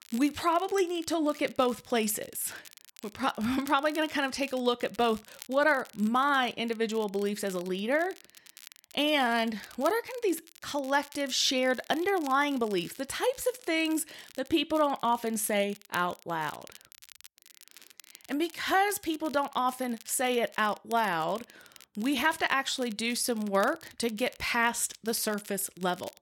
we probably need to look at both places. I'm probably going to kind of take a look at both what are my individual beliefs as a leader and what are kind of these collective shared underlying beliefs, the types of things that people don't often say out loud. And because people don't often say it out loud, we have to actually do some work to get past the surface level